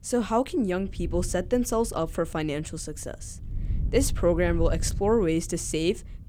So, how can young people set themselves up for financial success? This program will explore ways to save,